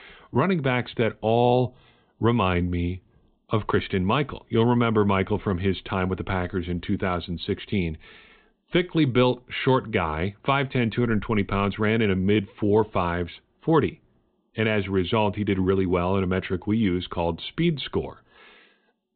Running backs that all remind me of Christian Michael. You'll remember Michael from his time with the Packers in 2016. Thickly built, short guy, 5'10, 220 pounds, ran in a mid four fives 40. And as a result, he did really well in a metric we use called Speed Score.